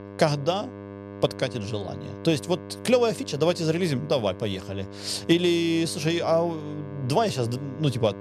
Когда. Подкатит желание. То есть, вот клевая фича давайте зарелизим. Давай, поехали. Или слушай, а два сейчас, ну, типа,